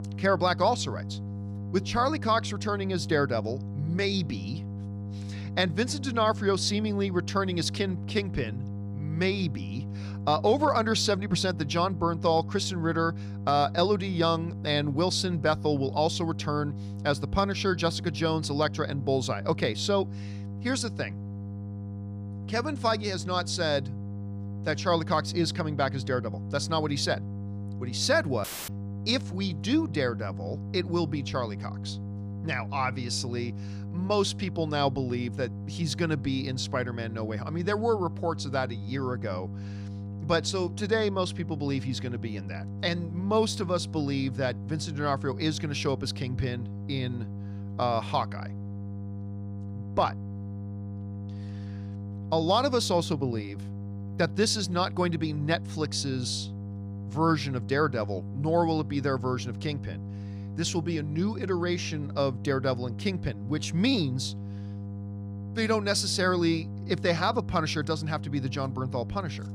kara black also writes with Charlie Cox returning as Daredevil, maybe, and Vincent D'Onofrio seemingly returning as kin- Kingpin, maybe, uh, over under 70%, the John Burnthal, Kristen Ritter, uh, LOD Young, and Wilson Bethel will also return as The Punisher, Jessica Jones, Electra, and Bullseye. Okay, so here's the thing Kevin Feige has not said that Charlie Cox is coming back as Daredevil. That's not what he said. What he said was. If we do Daredevil, it will be Charlie Cox. Now, obviously most people now believe that he's going to be in Spider-Man. No way. I mean, there were reports of that a year ago, but so today, most people believe he's going to be in that. And most of us believe that Vincent D'Onofrio is going to show up as Kingpin in, uh, Hawkeye. But a lot of us also believe that this is not going to be Netflix's Version of Daredevil, nor will it be their version of Kingpin. This will be a new iteration of Daredevil and Kingpin, which means they don't necessarily—if they have a Punisher, it doesn't have to be the John Bernthal Punisher.